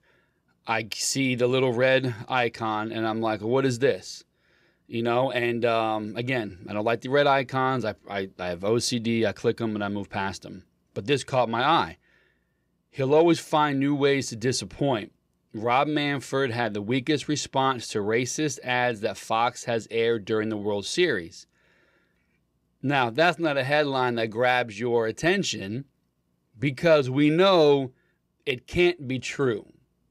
I see the little red icon and I'm like, "What is this?" You know. And um, again, I don't like the red icons. I, I I have OCD. I click them and I move past them. But this caught my eye. He'll always find new ways to disappoint. Rob Manfred had the weakest response to racist ads that Fox has aired during the World Series. Now that's not a headline that grabs your attention. Because we know it can't be true.